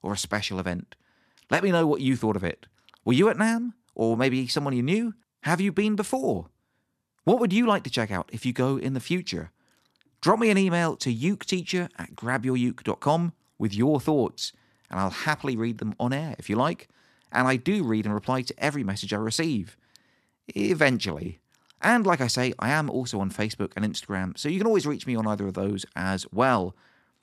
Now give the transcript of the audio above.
or a special event. Let me know what you thought of it. Were you at NAM? Or maybe someone you knew? Have you been before? What would you like to check out if you go in the future? Drop me an email to uke teacher at grabyourke.com with your thoughts, and I'll happily read them on air if you like. And I do read and reply to every message I receive. Eventually. And like I say, I am also on Facebook and Instagram, so you can always reach me on either of those as well.